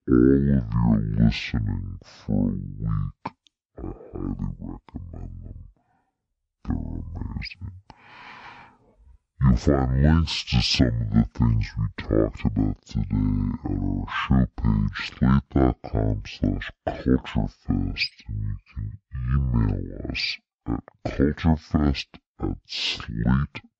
All of your listening for a week, I highly recommend them. They're amazing. You'll find links to some of the things we talked about today at our show page, slate.com slash culturefest. And you can email us at culturefest at